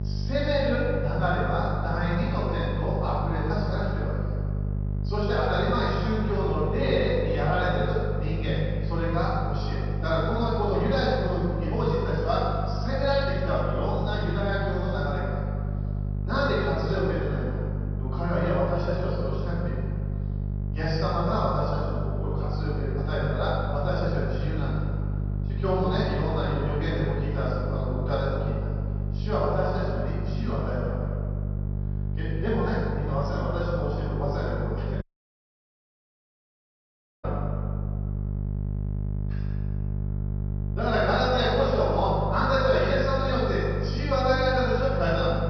責める流れは第二の天と悪霊たちから来てるわけ。そして当たり前、宗教の霊にやられている人間、それか教え。だから、この、このユダヤ人、この違法人たちは責められてきたわけ。いろんなユダヤ教の流れから。なんでカツレを受けてないんだでも彼は、いや、私たちはそれをしなくていい。イエス様が私たちの心をカツレを与えたから、私たちは自由なんだ。今日もね、いろんな予言でも聞いたはず、歌でも聞いた。主は私たちのに自由を与えたわけ。でもね、みんな忘れない私の教えてくれ忘れないで、ここでけ。だからガラティア5章も、あなたたちはイエス様によって自由を与えられたでしょって書いてあるの